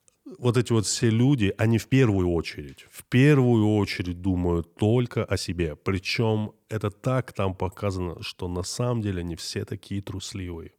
Вот эти вот все люди, они в первую очередь, в первую очередь думают только о себе. Причем это так там показано, что на самом деле они все такие трусливые.